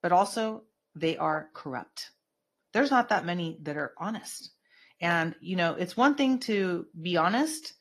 but also they are corrupt. There's not that many that are honest. And, you know, it's one thing to be honest